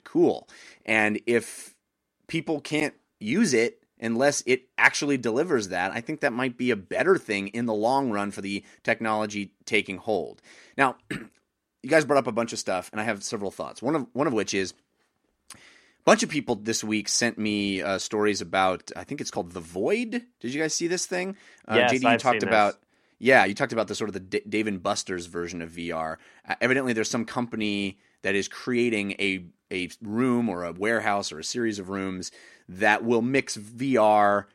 cool. And if people can't use it unless it actually delivers that, I think that might be a better thing in the long run for the technology taking hold. Now, you guys brought up a bunch of stuff and i have several thoughts one of one of which is a bunch of people this week sent me uh, stories about i think it's called the void did you guys see this thing uh, yes, JD, I've you talked seen about this. yeah you talked about the sort of the D- dave and busters version of vr uh, evidently there's some company that is creating a, a room or a warehouse or a series of rooms That will mix VR